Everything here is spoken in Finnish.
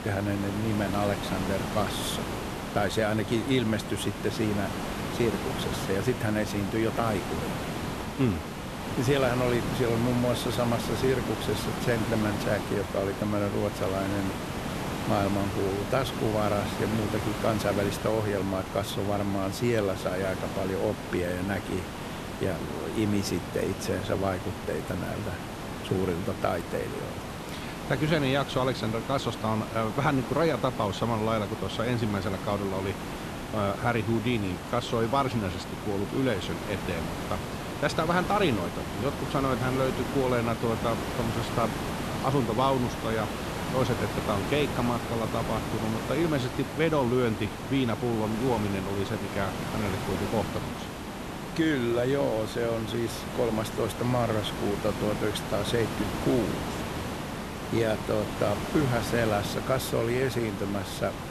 hänen nimen Alexander Kasso. Tai se ainakin ilmestyi sitten siinä sirkuksessa. Ja sitten hän esiintyi jo taikurina. Mm. Ja siellähän oli, siellä hän oli muun muassa samassa sirkuksessa – Gentleman Jack, joka oli tämmöinen ruotsalainen – maailman kuulu taskuvaras ja muutakin kansainvälistä ohjelmaa, että Kasso varmaan siellä sai aika paljon oppia ja näki ja imi sitten itseensä vaikutteita näiltä suurilta taiteilijoilta. Tämä kyseinen jakso Alexander Kassosta on vähän niin kuin rajatapaus samalla lailla kuin tuossa ensimmäisellä kaudella oli Harry Houdini kassoi varsinaisesti kuollut yleisön eteen, mutta tästä on vähän tarinoita. Jotkut sanoivat, että hän löytyi kuolleena tuota, asuntovaunusta ja toiset, että tämä on keikkamatkalla tapahtunut, mutta ilmeisesti vedonlyönti viinapullon juominen oli se, mikä hänelle koitui kohtaloksi. Kyllä, joo. Se on siis 13. marraskuuta 1976. Ja tota, Pyhä Selässä kasso oli esiintymässä,